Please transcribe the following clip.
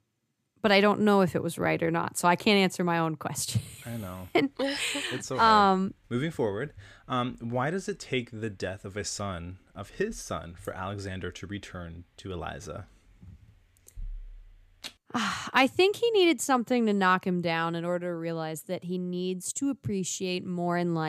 but I don't know if it was right or not, so I can't answer my own question. I know, it's so um, hard. Moving forward, um, why does it take the death of a son, of his son, for Alexander to return to Eliza? I think he needed something to knock him down in order to realize that he needs to appreciate more in